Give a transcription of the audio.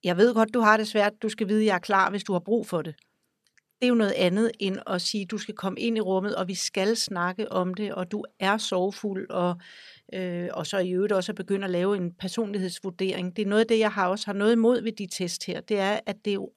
jeg ved godt, du har det svært, du skal vide, jeg er klar, hvis du har brug for det. Det er jo noget andet end at sige, du skal komme ind i rummet, og vi skal snakke om det, og du er sorgfuld, og øh, og så i øvrigt også begynde at lave en personlighedsvurdering. Det er noget af det, jeg har også har noget imod ved de test her, det er, at det jo